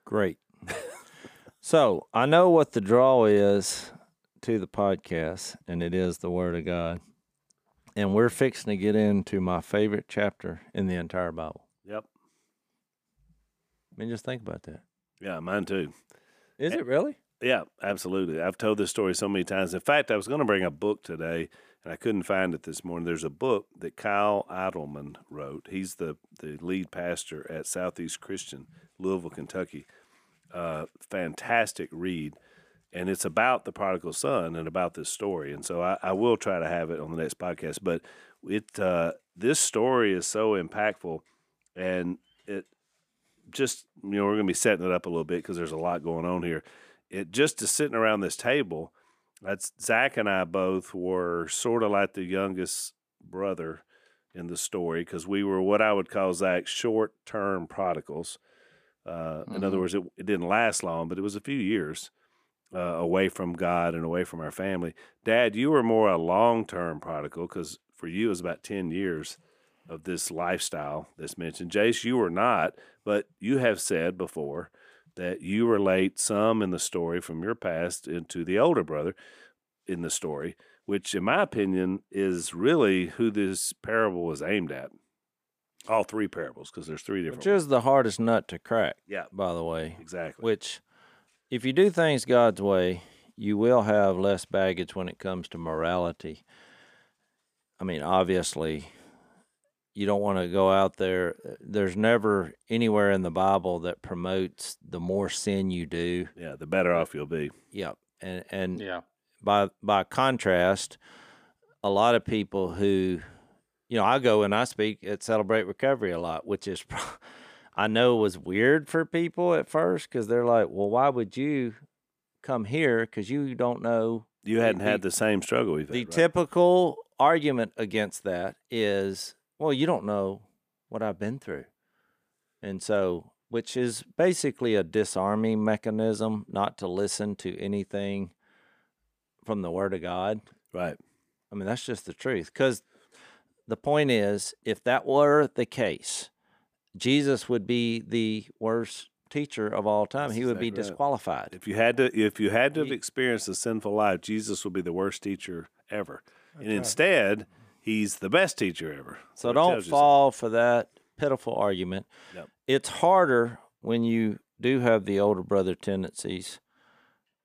Great. so, I know what the draw is to the podcast, and it is the Word of God. And we're fixing to get into my favorite chapter in the entire Bible. Yep. I mean, just think about that. Yeah, mine too. Is hey, it really? Yeah, absolutely. I've told this story so many times. In fact, I was going to bring a book today, and I couldn't find it this morning. There's a book that Kyle Idleman wrote. He's the, the lead pastor at Southeast Christian, Louisville, Kentucky. Uh, fantastic read, and it's about the prodigal son and about this story. And so, I, I will try to have it on the next podcast. But it uh, this story is so impactful, and it just you know we're going to be setting it up a little bit because there's a lot going on here. It just to sitting around this table, that's Zach and I both were sort of like the youngest brother in the story because we were what I would call Zach short term prodigals. Uh, mm-hmm. In other words, it, it didn't last long, but it was a few years uh, away from God and away from our family. Dad, you were more a long term prodigal because for you it was about 10 years of this lifestyle that's mentioned. Jace, you were not, but you have said before. That you relate some in the story from your past into the older brother in the story, which, in my opinion, is really who this parable was aimed at. All three parables, because there's three different. Which ones. is the hardest nut to crack? Yeah. By the way, exactly. Which, if you do things God's way, you will have less baggage when it comes to morality. I mean, obviously. You don't want to go out there. There's never anywhere in the Bible that promotes the more sin you do. Yeah, the better off you'll be. Yeah, and and yeah. By by contrast, a lot of people who, you know, I go and I speak at Celebrate Recovery a lot, which is I know was weird for people at first because they're like, "Well, why would you come here? Because you don't know you maybe. hadn't had the same struggle." The had, right? typical argument against that is. Well, you don't know what I've been through. And so, which is basically a disarming mechanism not to listen to anything from the word of God. Right. I mean, that's just the truth. Because the point is, if that were the case, Jesus would be the worst teacher of all time. This he would be right. disqualified. If you had to if you had to have experienced a sinful life, Jesus would be the worst teacher ever. Okay. And instead He's the best teacher ever. So what don't fall it. for that pitiful argument. Yep. It's harder when you do have the older brother tendencies